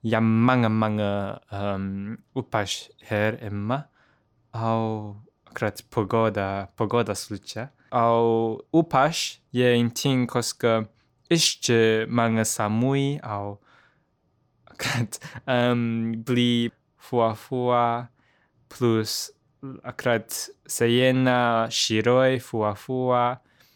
ya manga manga um, her emma au krat pogoda pogoda slucha au upash ye ja inting koska isch mange samui au akrat ähm um, blie fuafua plus akrat seyena shiroi fuafua fua.